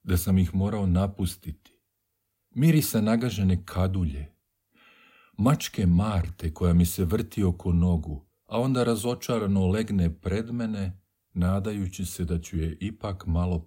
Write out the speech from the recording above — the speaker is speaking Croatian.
da sam ih morao napustiti, mirisa nagažene kadulje, mačke Marte koja mi se vrti oko nogu, a onda razočarano legne pred mene, nadajući se da ću je ipak malo